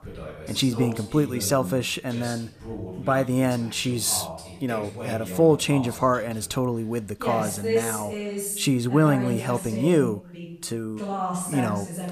and she's being completely selfish and then by the end she's you know had a full change of heart and is totally with the cause and now she's willingly helping you to you know